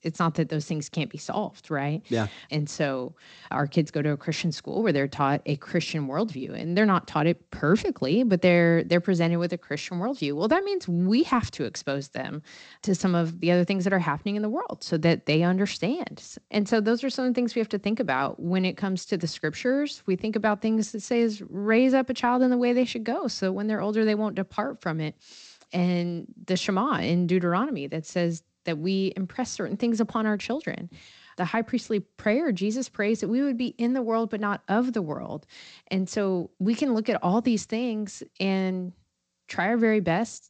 it's not that those things can't be solved, right? Yeah. And so, our kids go to a Christian school where they're taught a Christian worldview, and they're not taught it perfectly, but they're they're presented with a Christian worldview. Well, that means we have to expose them to some of the other things that are happening in the world so that they understand. And so, those are some of the things we have to think about when it comes to the scriptures. We think about things that says raise up a child in the way they should go, so when they're older, they won't depart from it. And the Shema in Deuteronomy that says that we impress certain things upon our children. The high priestly prayer, Jesus prays that we would be in the world, but not of the world. And so we can look at all these things and try our very best